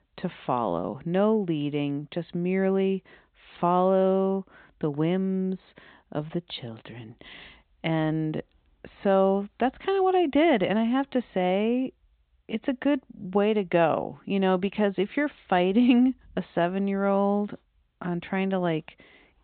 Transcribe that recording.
to follow no leading just merely follow the whims of the children and so that's kind of what I did and I have to say it's a good way to go, you know, because if you're fighting a seven year old on trying to like